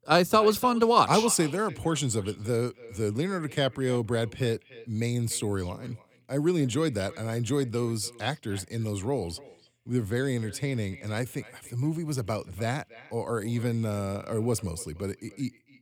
I thought was fun to watch. I will say there are portions of it the the Leonardo DiCaprio, Brad Pitt main storyline. I really enjoyed that, and I enjoyed those actors in those roles. They're very entertaining, and I think if the movie was about that. Or even, uh, or it was mostly, but it, it